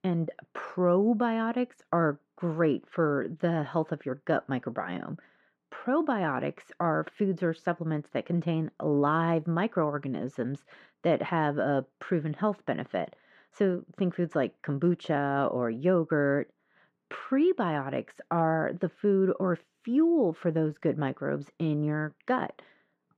and probiotics are. Great for the health of your gut microbiome. Probiotics are foods or supplements that contain live microorganisms that have a proven health benefit. So think foods like kombucha or yogurt. Prebiotics are the food or fuel for those good microbes in your gut.